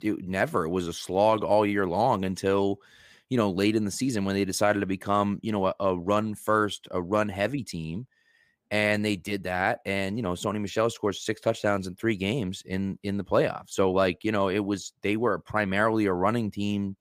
it, never it was a slog all year long until you know late in the season when they decided to become you know a, a run first, a run heavy team. And they did that. And you know, Sony Michelle scores six touchdowns in three games in in the playoffs. So, like, you know, it was they were primarily a running team